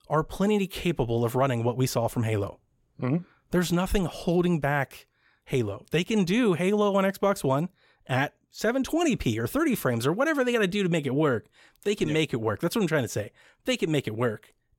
are plenty capable of running what we saw from Halo. Mm-hmm. There's nothing holding back Halo. They can do Halo on Xbox One at 720p or 30 frames or whatever they got to do to make it work. They can yeah. make it work. That's what I'm trying to say. They can make it work.